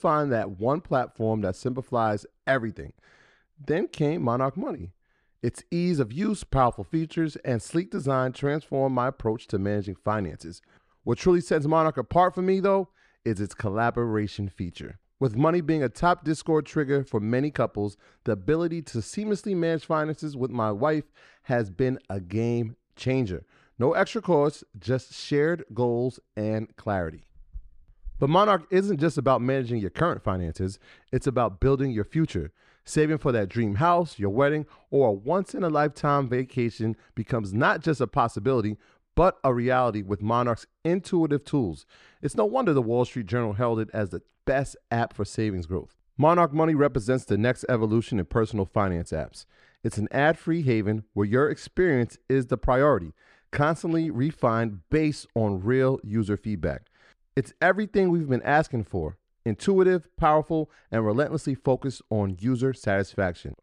that one platform that simplifies everything. Then came Monarch Money. Its ease of use, powerful features, and sleek design transformed my approach to managing finances. What truly sets Monarch apart for me, though, is its collaboration feature. With money being a top Discord trigger for many couples, the ability to seamlessly manage finances with my wife has been a game changer. No extra costs, just shared goals and clarity. But Monarch isn't just about managing your current finances, it's about building your future. Saving for that dream house, your wedding, or a once in a lifetime vacation becomes not just a possibility. But a reality with Monarch's intuitive tools. It's no wonder the Wall Street Journal held it as the best app for savings growth. Monarch Money represents the next evolution in personal finance apps. It's an ad free haven where your experience is the priority, constantly refined based on real user feedback. It's everything we've been asking for intuitive, powerful, and relentlessly focused on user satisfaction.